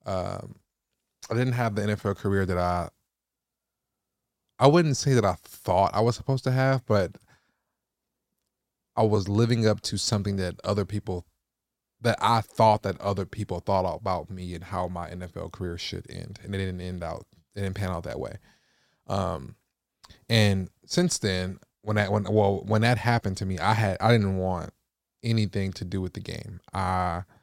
i didn't have the nfl career that i I wouldn't say that I thought I was supposed to have, but I was living up to something that other people, that I thought that other people thought about me and how my NFL career should end, and it didn't end out. It didn't pan out that way. Um And since then, when I when well, when that happened to me, I had I didn't want anything to do with the game. I